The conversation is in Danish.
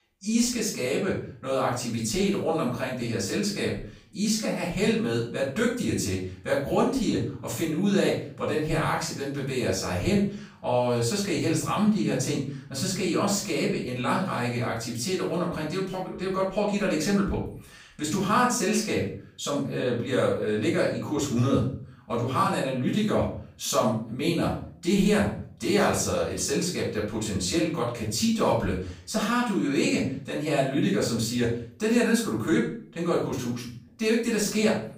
i skal skabe noget aktivitet rundt omkring det her selskab. I skal have held med, være dygtige til, være grundige og finde ud af, hvor den her akse den bevæger sig hen, og så skal I helst ramme de her ting. Og så skal I også skabe en lang række aktiviteter rundt omkring. Det er jo det vil godt prøve at give dig et eksempel på. Hvis du har et selskab som øh, bliver øh, ligger i kurs 100, og du har en analytiker som mener at det her det er altså et selskab, der potentielt godt kan tidoble, så har du jo ikke den her analytiker, som siger, den her, den skal du købe, den går i kurs 1000. Det er jo ikke det, der sker.